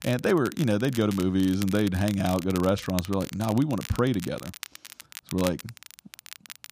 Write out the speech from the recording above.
And they were, you know, they'd go to movies and they'd hang out, go to restaurants. We're like, no, nah, we want to pray together. So we're like.